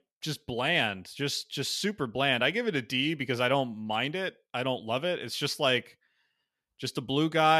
just bland just just super bland i give it a d because i don't mind it i don't love it it's just like just a blue